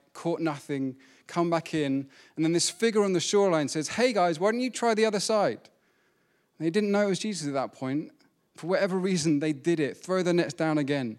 Caught nothing, come back in. And then this figure on the shoreline says, Hey guys, why don't you try the other side? And they didn't know it was Jesus at that point. For whatever reason, they did it. Throw the nets down again.